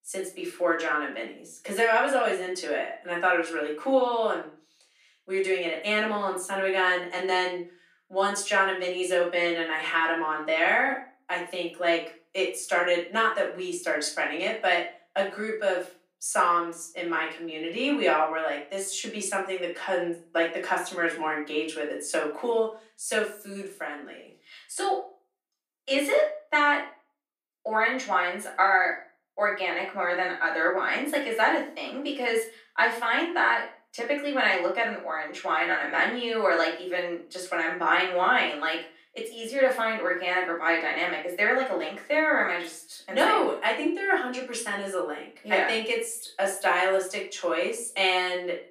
since before John and Vinny's, because I was always into it and I thought it was really cool. And we were doing it at Animal and Son of a Gun. And then once John and Vinny's opened and I had them on there, I think like, It started not that we started spreading it, but a group of Psalms in my community. We all were like, "This should be something that like the customer is more engaged with." It's so cool, so food friendly. So, is it that orange wines are organic more than other wines? Like, is that a thing? Because I find that. Typically, when I look at an orange wine on a menu, or like even just when I'm buying wine, like it's easier to find organic or biodynamic. Is there like a link there, or am I just insane? no? I think there 100 percent is a link. Yeah. I think it's a stylistic choice, and